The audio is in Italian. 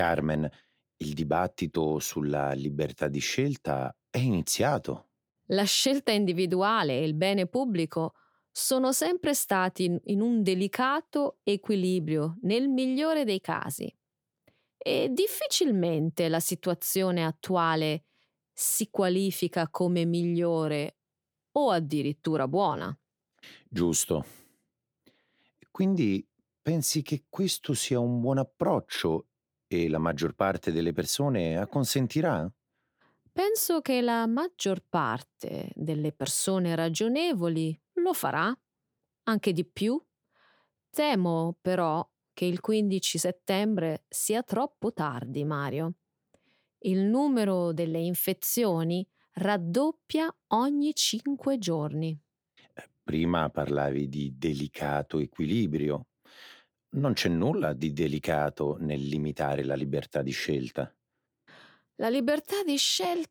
il dibattito sulla libertà di scelta è iniziato. La scelta individuale e il bene pubblico sono sempre stati in un delicato equilibrio, nel migliore dei casi. E difficilmente la situazione attuale si qualifica come migliore o addirittura buona. Giusto. Quindi pensi che questo sia un buon approccio? E la maggior parte delle persone acconsentirà? Penso che la maggior parte delle persone ragionevoli lo farà, anche di più. Temo però che il 15 settembre sia troppo tardi, Mario. Il numero delle infezioni raddoppia ogni cinque giorni. Prima parlavi di delicato equilibrio. Non c'è nulla di delicato nel limitare la libertà di scelta. La libertà di